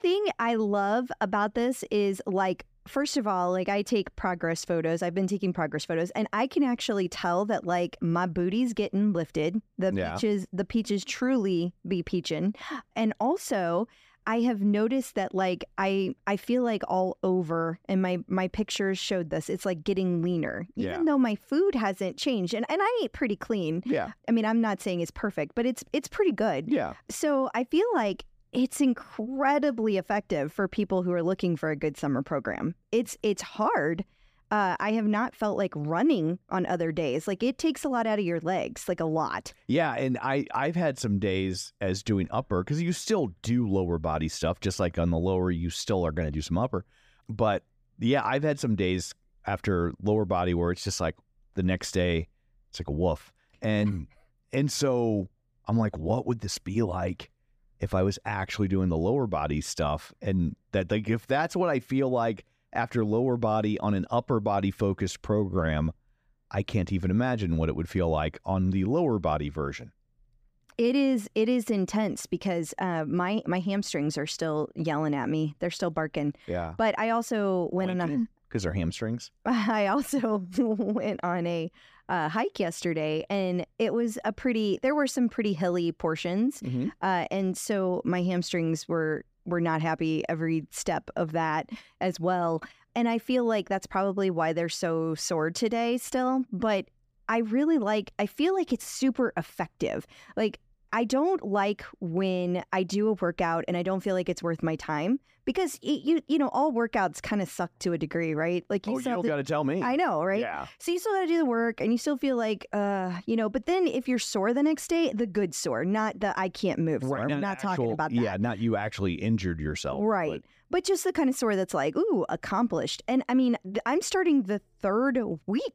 thing I love about this is like. First of all, like I take progress photos, I've been taking progress photos, and I can actually tell that like my booty's getting lifted. The yeah. peaches, the peaches truly be peaching. And also, I have noticed that like I I feel like all over, and my my pictures showed this. It's like getting leaner, even yeah. though my food hasn't changed, and and I eat pretty clean. Yeah, I mean I'm not saying it's perfect, but it's it's pretty good. Yeah. So I feel like. It's incredibly effective for people who are looking for a good summer program. it's It's hard. Uh, I have not felt like running on other days. Like it takes a lot out of your legs, like a lot, yeah. and i I've had some days as doing upper because you still do lower body stuff, just like on the lower, you still are gonna do some upper. But yeah, I've had some days after lower body where it's just like the next day it's like a woof and and so I'm like, what would this be like? If I was actually doing the lower body stuff, and that like if that's what I feel like after lower body on an upper body focused program, I can't even imagine what it would feel like on the lower body version. It is it is intense because uh, my my hamstrings are still yelling at me. They're still barking. Yeah, but I also went we a our hamstrings? I also went on a uh, hike yesterday, and it was a pretty. There were some pretty hilly portions, mm-hmm. uh, and so my hamstrings were were not happy every step of that as well. And I feel like that's probably why they're so sore today, still. But I really like. I feel like it's super effective. Like. I don't like when I do a workout and I don't feel like it's worth my time because it, you you know all workouts kind of suck to a degree right like you oh, still got to gotta tell me I know right yeah so you still got to do the work and you still feel like uh you know but then if you're sore the next day the good sore not the I can't move right. not I'm not actual, talking about that. yeah not you actually injured yourself right but. but just the kind of sore that's like ooh accomplished and I mean I'm starting the third